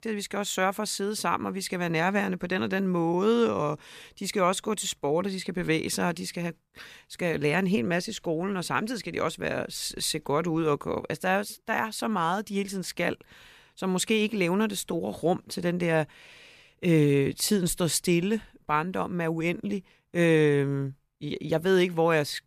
vi skal også sørge for at sidde sammen, og vi skal være nærværende på den og den måde og de skal også gå til sport, og de skal bevæge sig og de skal have, skal lære en hel masse i skolen og samtidig skal de også være, se godt ud og altså der er, der er så meget de hele tiden skal som måske ikke lævner det store rum til den der øh, tiden står stille barndommen er uendelig øh, jeg ved ikke, hvor jeg